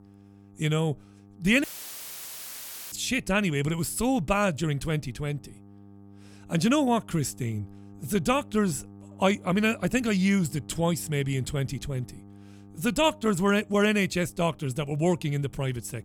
you know, the NHS it's shit anyway, but it was so bad during 2020. And you know what, Christine? The doctors. I. I mean, I, I think I used it twice maybe in 2020. The doctors were, were NHS doctors that were working in the private